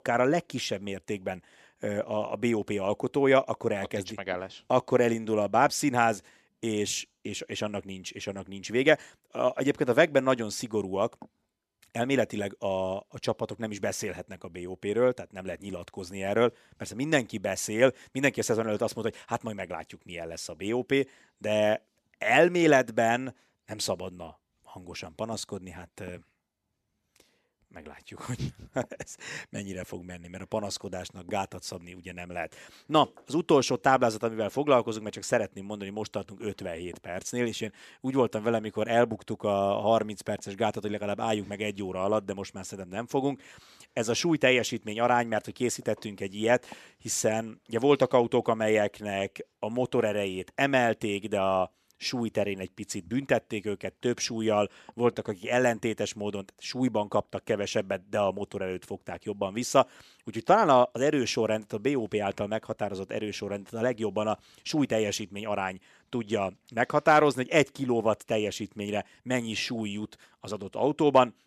a legkisebb mértékben uh, a, a, BOP alkotója, akkor elkezdi, Akkor elindul a bábszínház, és, és, és, annak nincs, és annak nincs vége. A, egyébként a webben nagyon szigorúak, elméletileg a, a, csapatok nem is beszélhetnek a BOP-ről, tehát nem lehet nyilatkozni erről. Persze mindenki beszél, mindenki a szezon előtt azt mondta, hogy hát majd meglátjuk, milyen lesz a BOP, de elméletben nem szabadna Hangosan panaszkodni, hát meglátjuk, hogy ez mennyire fog menni, mert a panaszkodásnak gátat szabni ugye nem lehet. Na, az utolsó táblázat, amivel foglalkozunk, mert csak szeretném mondani, hogy most tartunk 57 percnél, és én úgy voltam vele, amikor elbuktuk a 30 perces gátat, hogy legalább álljunk meg egy óra alatt, de most már szerintem nem fogunk. Ez a súly-teljesítmény arány, mert hogy készítettünk egy ilyet, hiszen ugye voltak autók, amelyeknek a motorerejét emelték, de a súlyterén egy picit büntették őket, több súlyjal voltak, akik ellentétes módon súlyban kaptak kevesebbet, de a motor előtt fogták jobban vissza. Úgyhogy talán az erősorrend, a BOP által meghatározott erősorrendet a legjobban a teljesítmény arány tudja meghatározni, hogy egy kilowatt teljesítményre mennyi súly jut az adott autóban.